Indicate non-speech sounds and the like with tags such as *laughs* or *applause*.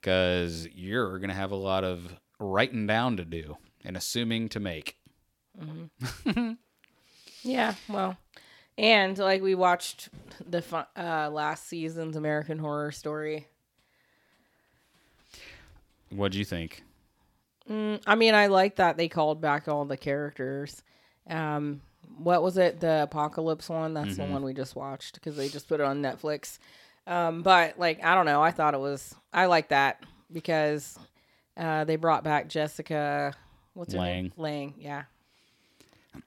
cuz you're going to have a lot of writing down to do and assuming to make. Mm-hmm. *laughs* yeah, well. And like we watched the uh last season's American Horror Story. What do you think? Mm, I mean, I like that they called back all the characters. Um what was it? The apocalypse one. That's mm-hmm. the one we just watched because they just put it on Netflix. Um, but like, I don't know. I thought it was. I like that because uh, they brought back Jessica. What's Lange. her name? Lang. Yeah.